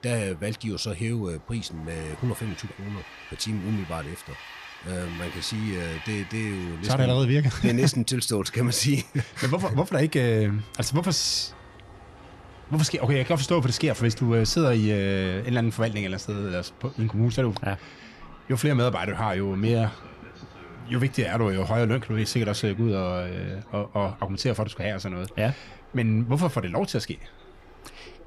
der valgte de jo så at hæve prisen med 125 kroner per time umiddelbart efter. Uh, man kan sige, uh, det, det, er jo næsten, er det, allerede virker. det er næsten tilståelse, kan man sige. Men hvorfor, hvorfor der ikke... Uh, altså hvorfor, hvorfor sker, okay, jeg kan godt forstå, hvorfor det sker, for hvis du uh, sidder i uh, en eller anden forvaltning eller, et sted, eller, på, i en kommune, så er du... Ja. Jo flere medarbejdere du har, jo mere... Jo vigtigere er du, jo højere løn kan du sikkert også gå ud og, og, og argumentere for, at du skal have og sådan noget. Ja. Men hvorfor får det lov til at ske?